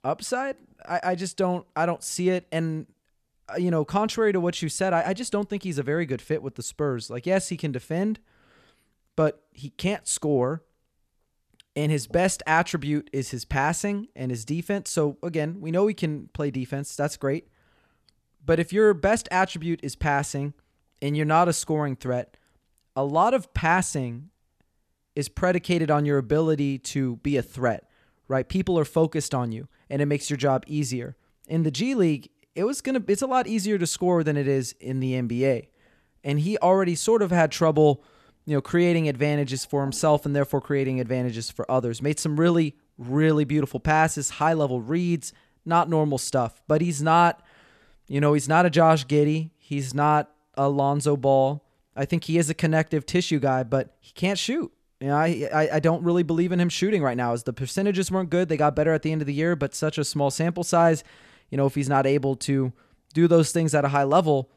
upside I, I just don't i don't see it and you know contrary to what you said I, I just don't think he's a very good fit with the spurs like yes he can defend but he can't score and his best attribute is his passing and his defense so again we know he can play defense that's great but if your best attribute is passing and you're not a scoring threat a lot of passing is predicated on your ability to be a threat right people are focused on you and it makes your job easier. In the G League, it was gonna it's a lot easier to score than it is in the NBA. And he already sort of had trouble, you know, creating advantages for himself and therefore creating advantages for others. Made some really, really beautiful passes, high level reads, not normal stuff. But he's not, you know, he's not a Josh Giddy. He's not a Lonzo ball. I think he is a connective tissue guy, but he can't shoot. Yeah, you know, I I don't really believe in him shooting right now as the percentages weren't good. They got better at the end of the year, but such a small sample size, you know, if he's not able to do those things at a high level,